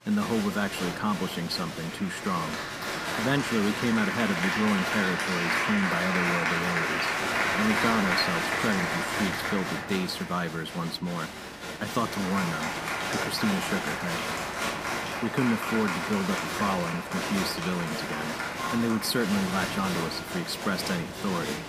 and the hope of actually accomplishing something too strong. Eventually, we came out ahead of the growing territories claimed by otherworldly entities. And we found ourselves treading through streets filled with dazed survivors once more. I thought to warn them, but Christina shook her head. We couldn't afford to build up a following of confused civilians again, and they would certainly latch onto us if we expressed any authority.